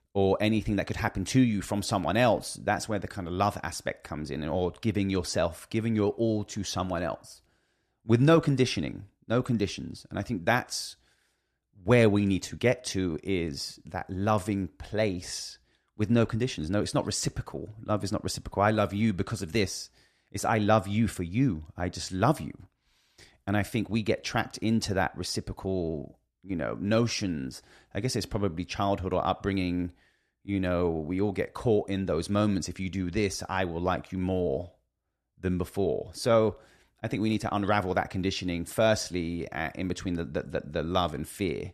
or anything that could happen to you from someone else, that's where the kind of love aspect comes in, or giving yourself, giving your all to someone else, with no conditioning, no conditions. and i think that's where we need to get to is that loving place with no conditions no it's not reciprocal love is not reciprocal i love you because of this it's i love you for you i just love you and i think we get trapped into that reciprocal you know notions i guess it's probably childhood or upbringing you know we all get caught in those moments if you do this i will like you more than before so i think we need to unravel that conditioning firstly uh, in between the the, the the love and fear